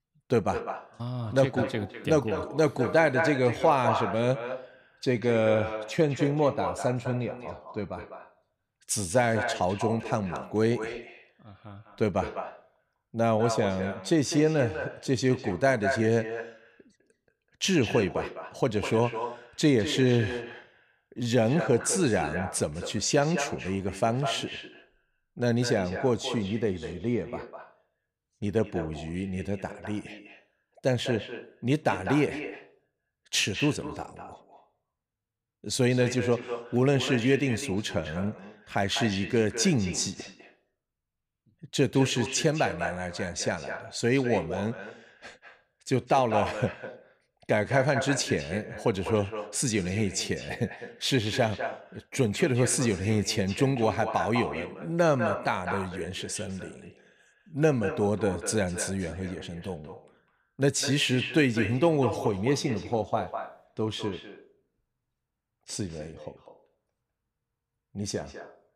对吧？啊，那古这个、这个故啊、那故，那古代的这个话，什么这个“劝君莫打三春鸟”，对吧？子在巢中盼母归，啊哈，对吧？那我想这些呢，这些古代的这些。智慧吧，或者说，这也是人和自然怎么去相处的一个方式。那你想，过去你得渔猎吧，你得捕鱼，你得打猎，但是你打猎尺度怎么把握？所以呢，就说无论是约定俗成，还是一个禁忌，这都是千百年来这样下来的。所以我们就到了。改革开放之前，或者说四九年以前，事实上，准确的说，四九年以前，中国还保有了那么大的原始森林，那么多的自然资源和野生动物。那其实对野生动物毁灭性的破坏，都是四几年以后的。你想